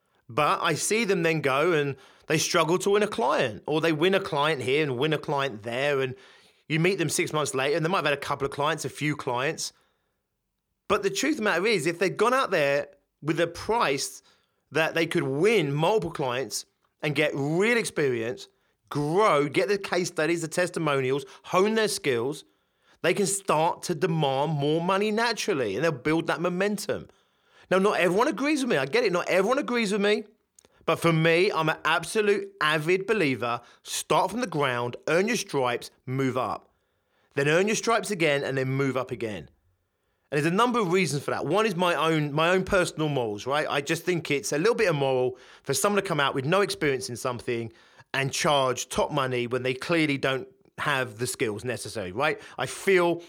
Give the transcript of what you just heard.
but i see them then go and they struggle to win a client or they win a client here and win a client there and you meet them six months later and they might have had a couple of clients a few clients but the truth of the matter is if they've gone out there with a price that they could win multiple clients and get real experience, grow, get the case studies, the testimonials, hone their skills, they can start to demand more money naturally and they'll build that momentum. Now, not everyone agrees with me. I get it. Not everyone agrees with me. But for me, I'm an absolute avid believer start from the ground, earn your stripes, move up. Then earn your stripes again and then move up again. There's a number of reasons for that. One is my own my own personal morals, right? I just think it's a little bit immoral for someone to come out with no experience in something and charge top money when they clearly don't have the skills necessary, right? I feel